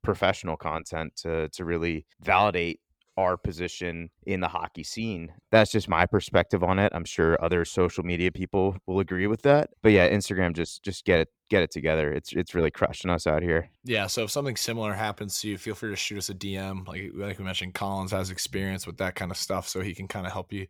professional content to to really validate our position in the hockey scene. That's just my perspective on it. I'm sure other social media people will agree with that. But yeah, Instagram just just get it get it together it's it's really crushing us out here yeah so if something similar happens to you feel free to shoot us a dm like, like we mentioned collins has experience with that kind of stuff so he can kind of help you